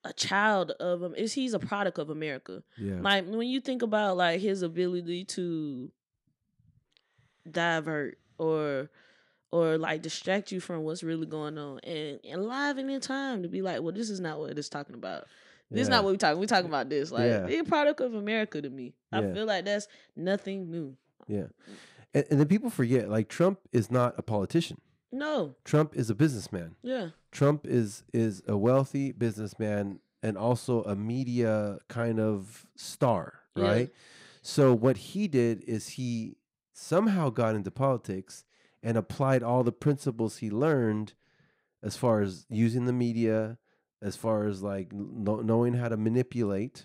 a child of him. Is he's a product of America? Yeah. Like when you think about like his ability to divert or. Or, like, distract you from what's really going on and enliven in time to be like, well, this is not what it is talking about. This yeah. is not what we're talking We're talking about this. Like, a yeah. product of America to me. I yeah. feel like that's nothing new. Yeah. And, and then people forget, like, Trump is not a politician. No. Trump is a businessman. Yeah. Trump is, is a wealthy businessman and also a media kind of star, right? Yeah. So, what he did is he somehow got into politics and applied all the principles he learned as far as using the media as far as like no, knowing how to manipulate